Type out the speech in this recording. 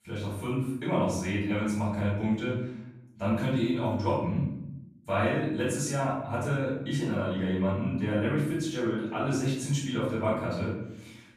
vielleicht auch fünf immer noch seht, Evans macht keine Punkte, dann könnt ihr ihn auch droppen. Weil, letztes Jahr hatte ich in einer Liga jemanden, der Larry Fitzgerald alle 16 Spiele auf der Bank hatte.